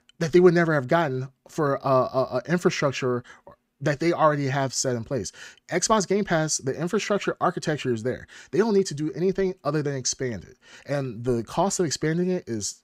that they would never have gotten for an infrastructure that they already have set in place. Xbox Game Pass, the infrastructure architecture is there. They don't need to do anything other than expand it. And the cost of expanding it is